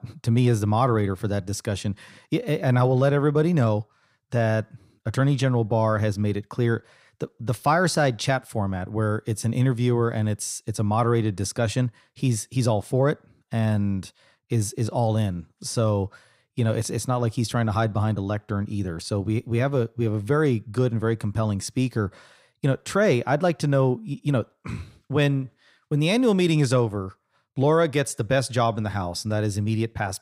to me as the moderator for that discussion. And I will let everybody know that Attorney General Barr has made it clear the the fireside chat format, where it's an interviewer and it's it's a moderated discussion. He's he's all for it and is is all in. So, you know, it's, it's not like he's trying to hide behind a lectern either. So we we have a we have a very good and very compelling speaker. You know, Trey, I'd like to know you know. When when the annual meeting is over, Laura gets the best job in the house, and that is immediate